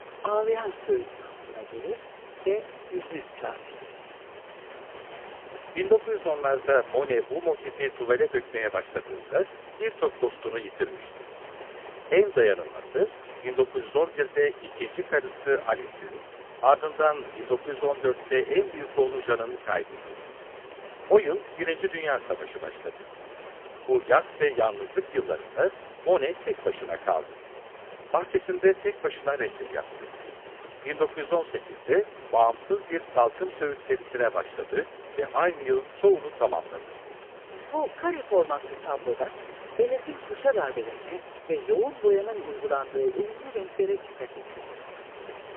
ağlayan Söğüt anlamına gelir ve hüznü çağrıştırır. 1910'larda Monet bu motifi tuvale dökmeye başladığında birçok dostunu yitirmişti. En dayanılmazı 1911'de ikinci karısı Alice'in, ardından 1914'te en büyük oğlu Jean'ın kaybıydı. O yıl Birinci Dünya Savaşı başladı. Bu yaz ve yalnızlık yıllarında Monet tek başına kaldı. Bahçesinde tek başına resim yaptı. 1918'de bağımsız bir salkım söğüt serisine başladı ve aynı yıl çoğunu tamamladı. Bu kare formatlı tabloda belirgin fırça darbelerine ve yoğun boyanın uygulandığı uyumlu renklere dikkat edin.